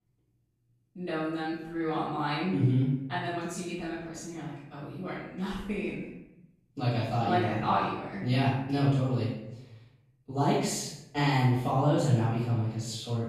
known them through online. Mm-hmm. And then once you meet them in person, you're like, oh, you are nothing like I thought like you I were. Like I thought you were. Yeah. No, totally. Likes and follows have now become like a sort